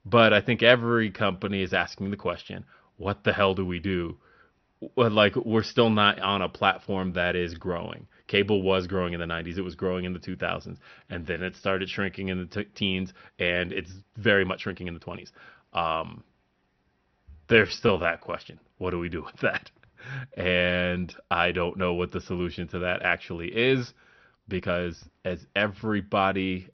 But I think every company is asking the question what the hell do we do? Like, we're still not on a platform that is growing. Cable was growing in the 90s, it was growing in the 2000s, and then it started shrinking in the t- teens, and it's very much shrinking in the 20s. Um, there's still that question. What do we do with that? And I don't know what the solution to that actually is, because as everybody,